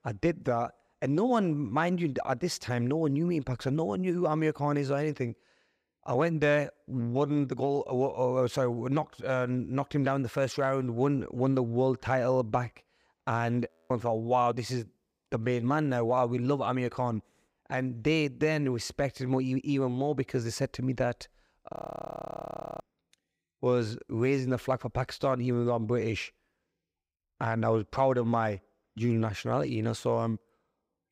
I did that, and no one, mind you, at this time, no one knew me, in Pakistan. no one knew who Amir Khan is or anything. I went there, won the goal, so knocked uh, knocked him down in the first round, won won the world title back, and everyone thought, "Wow, this is the main man now." Wow, we love Amir Khan, and they then respected me more, even more because they said to me that was raising the flag for Pakistan, even though I'm British. And I was proud of my dual nationality, you know? So um,